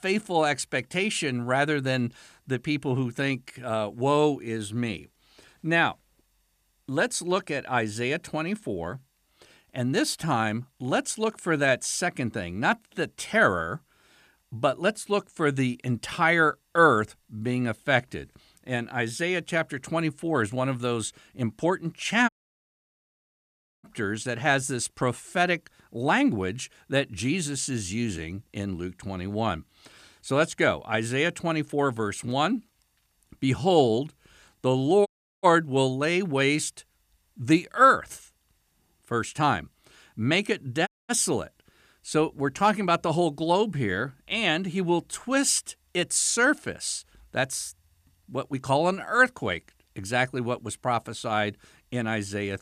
expectation rather than the people who think, uh, woe is me. Now, let's look at Isaiah 24. And this time, let's look for that second thing, not the terror, but let's look for the entire earth being affected. And Isaiah chapter 24 is one of those important chapters that has this prophetic language that Jesus is using in Luke 21. So let's go. Isaiah 24, verse 1 Behold, the Lord will lay waste the earth, first time, make it desolate. So, we're talking about the whole globe here, and he will twist its surface. That's what we call an earthquake, exactly what was prophesied in Isaiah